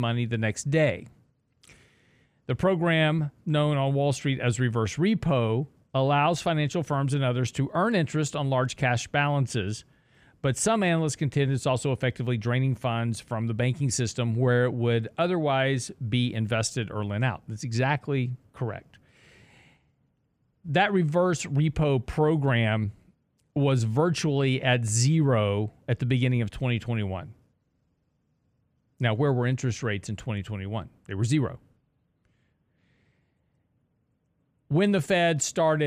money the next day. The program, known on Wall Street as reverse repo, allows financial firms and others to earn interest on large cash balances but some analysts contend it's also effectively draining funds from the banking system where it would otherwise be invested or lent out. That's exactly correct. That reverse repo program was virtually at zero at the beginning of 2021. Now, where were interest rates in 2021? They were zero. When the Fed